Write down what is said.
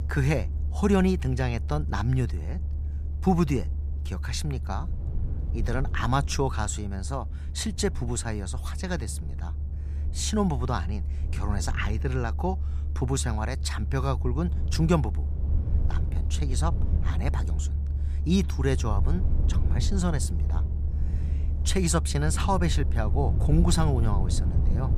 그해 호련이 등장했던 남녀두엣 부부두엣 기억하십니까? 이들은 아마추어 가수이면서 실제 부부사이여서 화제가 됐습니다. 신혼부부도 아닌 결혼해서 아이들을 낳고 부부 생활에 잔뼈가 굵은 중견부부. 남편 최기섭, 아내 박영순. 이 둘의 조합은 정말 신선했습니다. 최기섭 씨는 사업에 실패하고 공구상을 운영하고 있었는데요.